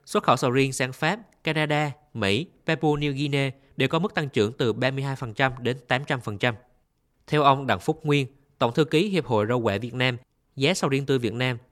xuất khẩu sầu riêng sang Pháp, Canada, Mỹ, Papua New Guinea đều có mức tăng trưởng từ 32% đến 800%. Theo ông Đặng Phúc Nguyên, Tổng thư ký Hiệp hội Rau quả Việt Nam, giá sầu riêng tươi Việt Nam